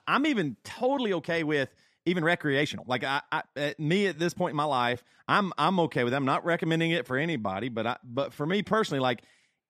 i 'm even totally okay with even recreational like I, I at me at this point in my life i'm i'm okay with it I'm not recommending it for anybody but i but for me personally, like